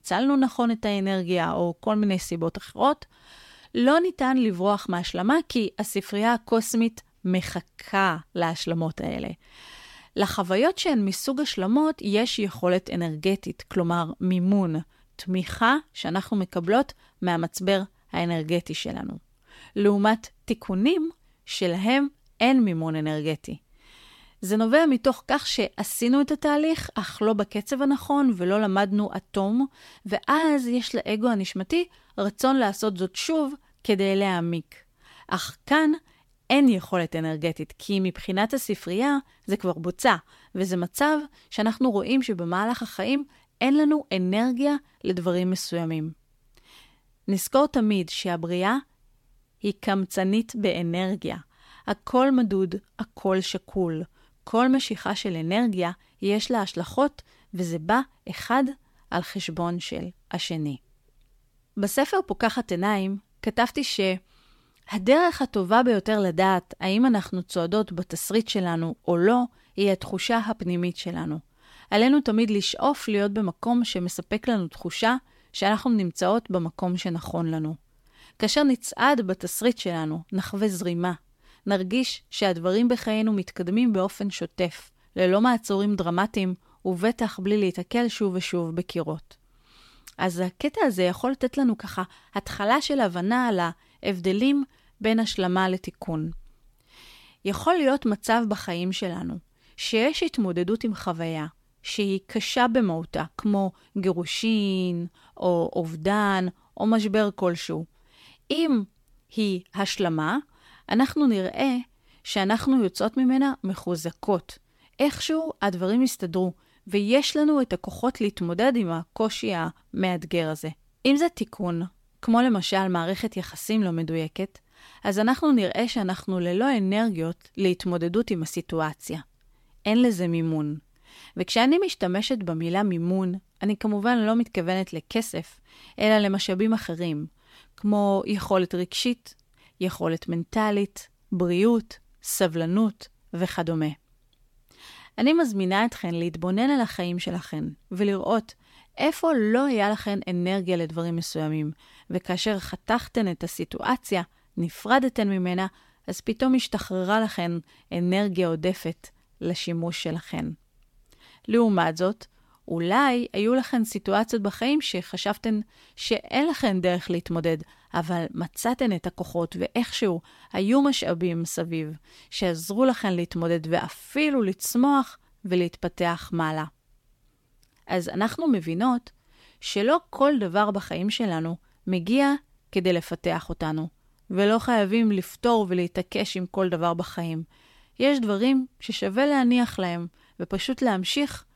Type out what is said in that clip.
נכון את האנרגיה או כל מיני סיבות אחרות, לא ניתן לברוח מהשלמה כי הספרייה הקוסמית מחכה להשלמות האלה. לחוויות שהן מסוג השלמות יש יכולת אנרגטית, כלומר מימון תמיכה שאנחנו מקבלות מהמצבר האנרגטי שלנו, לעומת תיקונים שלהם אין מימון אנרגטי. זה נובע מתוך כך שעשינו את התהליך, אך לא בקצב הנכון ולא למדנו עד ואז יש לאגו הנשמתי רצון לעשות זאת שוב כדי להעמיק. אך כאן אין יכולת אנרגטית, כי מבחינת הספרייה זה כבר בוצע, וזה מצב שאנחנו רואים שבמהלך החיים אין לנו אנרגיה לדברים מסוימים. נזכור תמיד שהבריאה היא קמצנית באנרגיה. הכל מדוד, הכל שקול. כל משיכה של אנרגיה יש לה השלכות, וזה בא אחד על חשבון של השני. בספר פוקחת עיניים כתבתי שהדרך הטובה ביותר לדעת האם אנחנו צועדות בתסריט שלנו או לא, היא התחושה הפנימית שלנו. עלינו תמיד לשאוף להיות במקום שמספק לנו תחושה שאנחנו נמצאות במקום שנכון לנו. כאשר נצעד בתסריט שלנו, נחווה זרימה. נרגיש שהדברים בחיינו מתקדמים באופן שוטף, ללא מעצורים דרמטיים, ובטח בלי להתקל שוב ושוב בקירות. אז הקטע הזה יכול לתת לנו ככה התחלה של הבנה על ההבדלים בין השלמה לתיקון. יכול להיות מצב בחיים שלנו שיש התמודדות עם חוויה שהיא קשה במהותה, כמו גירושין, או אובדן, או משבר כלשהו. אם היא השלמה, אנחנו נראה שאנחנו יוצאות ממנה מחוזקות. איכשהו הדברים יסתדרו, ויש לנו את הכוחות להתמודד עם הקושי המאתגר הזה. אם זה תיקון, כמו למשל מערכת יחסים לא מדויקת, אז אנחנו נראה שאנחנו ללא אנרגיות להתמודדות עם הסיטואציה. אין לזה מימון. וכשאני משתמשת במילה מימון, אני כמובן לא מתכוונת לכסף, אלא למשאבים אחרים, כמו יכולת רגשית, יכולת מנטלית, בריאות, סבלנות וכדומה. אני מזמינה אתכן להתבונן על החיים שלכן ולראות איפה לא היה לכן אנרגיה לדברים מסוימים, וכאשר חתכתן את הסיטואציה, נפרדתן ממנה, אז פתאום השתחררה לכן אנרגיה עודפת לשימוש שלכן. לעומת זאת, אולי היו לכן סיטואציות בחיים שחשבתן שאין לכן דרך להתמודד. אבל מצאתן את הכוחות, ואיכשהו היו משאבים סביב, שעזרו לכן להתמודד ואפילו לצמוח ולהתפתח מעלה. אז אנחנו מבינות שלא כל דבר בחיים שלנו מגיע כדי לפתח אותנו, ולא חייבים לפתור ולהתעקש עם כל דבר בחיים. יש דברים ששווה להניח להם, ופשוט להמשיך